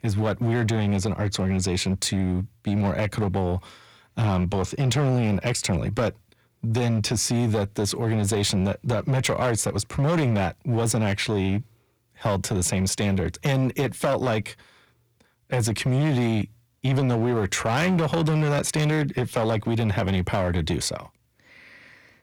Is what we're doing as an arts organization to be more equitable, um, both internally and externally. But then to see that this organization that the Metro Arts that was promoting that wasn't actually. Held to the same standards. And it felt like, as a community, even though we were trying to hold them to that standard, it felt like we didn't have any power to do so.